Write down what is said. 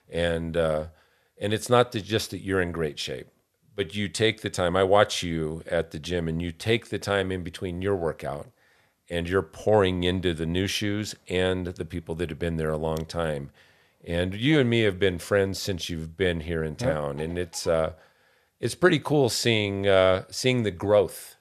And, uh, and it's not just that you're in great shape, but you take the time. I watch you at the gym, and you take the time in between your workout and you're pouring into the new shoes and the people that have been there a long time. And you and me have been friends since you've been here in town. And it's, uh, it's pretty cool seeing, uh, seeing the growth,